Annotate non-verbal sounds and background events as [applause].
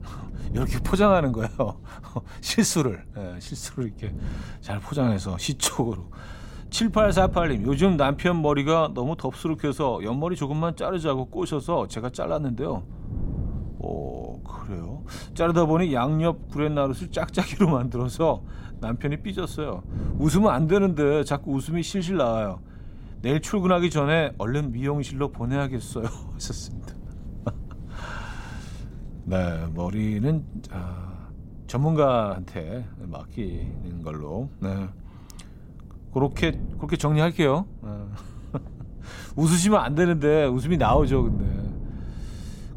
이렇게 포장하는 거예요. [laughs] 실수를, 네, 실수를 이렇게 잘 포장해서 시적으로. 7848님. 요즘 남편 머리가 너무 덥수룩해서 옆머리 조금만 자르자고 꼬셔서 제가 잘랐는데요. 어, 그래요. 자르다 보니 양옆 구레나룻을 짝짝이로 만들어서 남편이 삐졌어요. 웃으면 안 되는데 자꾸 웃음이 실실 나와요. 내일 출근하기 전에 얼른 미용실로 보내야겠어요. [웃음] 하셨습니다. [웃음] 네, 머리는 아, 전문가한테 맡기는 걸로. 네. 그렇게, 그렇게 정리할게요. [laughs] 웃으시면 안 되는데, 웃음이 나오죠, 근데.